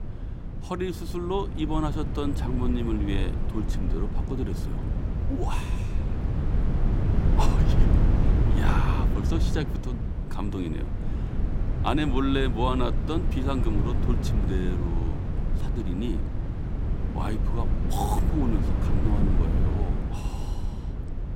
허리 수술로 입원하셨던 장모님을 위해 돌침대로 바꿔 드렸어요. 와. 아 어, 예. 야, 벌써 시작부터 감동이네요. 아내 몰래 모아놨던 비상금으로 돌침대로 사드리니 와이프가 펑펑 울면서 감동하는 거예요.